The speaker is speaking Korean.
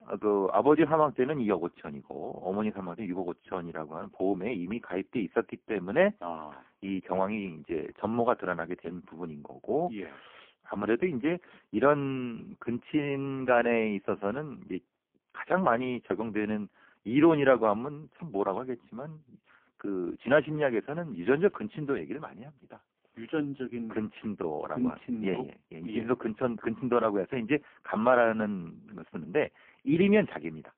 그 아버지 사망 때는 (2억 5천이고) 어머니 사망 때는 (6억 5천이라고) 하는 보험에 이미 가입돼 있었기 때문에 아. 이 정황이 이제 전모가 드러나게 된 부분인 거고 예. 아무래도 이제 이런 근친간에 있어서는 이제 가장 많이 적용되는 이론이라고 하면 참 뭐라고 하겠지만 그~ 진화심리학에서는 유전적 근친도 얘기를 많이 합니다. 유전적인 근친도라고요. 근친도? 예, 예, 예. 예. 유전도 근천 근친도라고 해서 이제 간마라는 거 쓰는데 1이면 자기입니다.